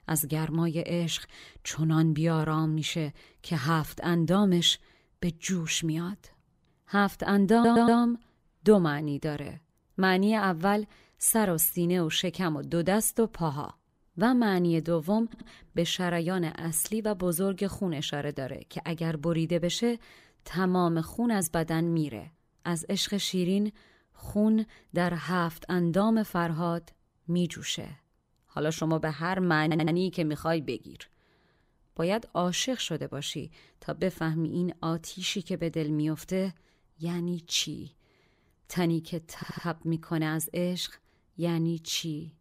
از گرمای عشق چنان بیارام میشه که هفت اندامش به جوش میاد هفت اندام دو معنی داره معنی اول سر و سینه و شکم و دو دست و پاها و معنی دوم به شریان اصلی و بزرگ خون اشاره داره که اگر بریده بشه تمام خون از بدن میره از عشق شیرین خون در هفت اندام فرهاد میجوشه حالا شما به هر معنی که میخوای بگیر باید عاشق شده باشی تا بفهمی این آتیشی که به دل میفته یعنی چی تنی که تب میکنه از عشق یعنی چی